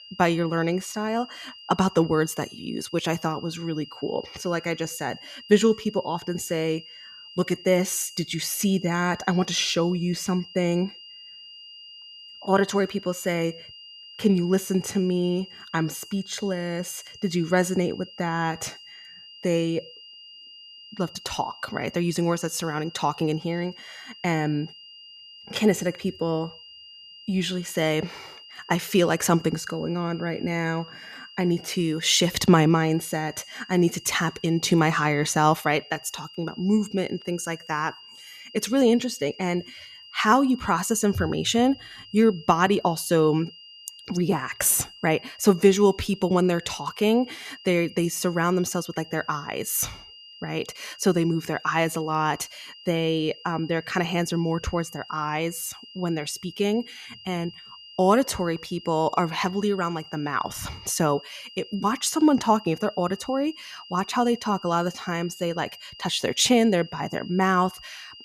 by your learning style about the words that you use which i thought was really cool so like i just said visual people often say Look at this. Did you see that? I want to show you something. Auditory people say, "Can you listen to me? I'm speechless." Did you resonate with that? They love to talk, right? They're using words that surrounding talking and hearing. And kinesthetic people usually say I feel like something's going on right now. I need to shift my mindset. I need to tap into my higher self, right? That's talking about movement and things like that. It's really interesting, and how you process information, your body also reacts, right? So visual people, when they're talking, they they surround themselves with like their eyes, right? So they move their eyes a lot. They um, their kind of hands are more towards their eyes when they're speaking, and. Auditory people are heavily around like the mouth. So, it watch someone talking. If they're auditory, watch how they talk. A lot of the times they like touch their chin, they're by their mouth.